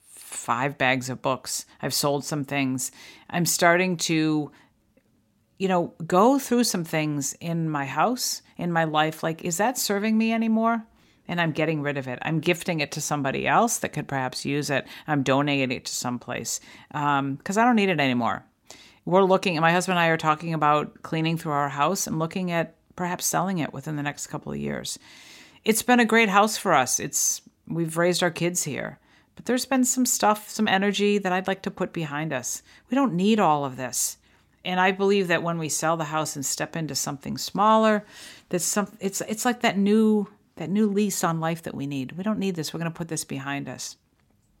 five bags of books. I've sold some things. I'm starting to, you know, go through some things in my house, in my life. Like, is that serving me anymore? And I'm getting rid of it. I'm gifting it to somebody else that could perhaps use it. I'm donating it to someplace because um, I don't need it anymore. We're looking, and my husband and I are talking about cleaning through our house and looking at perhaps selling it within the next couple of years. It's been a great house for us. It's we've raised our kids here. But there's been some stuff, some energy that I'd like to put behind us. We don't need all of this. And I believe that when we sell the house and step into something smaller, that's some it's it's like that new that new lease on life that we need. We don't need this. We're going to put this behind us.